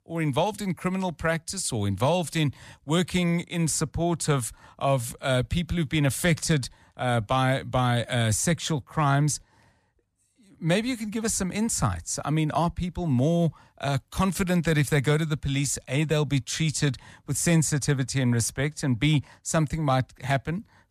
or involved in criminal practice or involved in working in support of, of uh, people who've been affected uh, by, by uh, sexual crimes, Maybe you can give us some insights. I mean, are people more uh, confident that if they go to the police, a they'll be treated with sensitivity and respect, and b something might happen